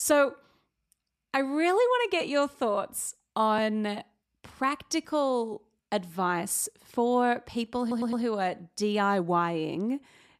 So I really want to get your thoughts on practical. Advice for people who are DIYing,